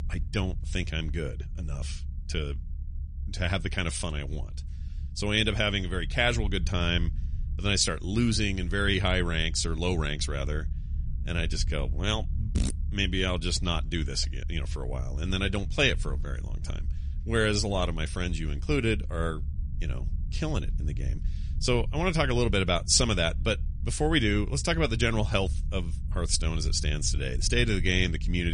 I don't think I'm good enough to to have the kind of fun I want. So I end up having a very casual good time, but then I start losing in very high ranks or low ranks rather, and I just go, "Well, pfft maybe I'll just not do this again, you know, for a while. And then I don't play it for a very long time. Whereas a lot of my friends you included are, you know, killing it in the game. So, I want to talk a little bit about some of that, but before we do, let's talk about the general health of Hearthstone as it stands today. The state of the game, the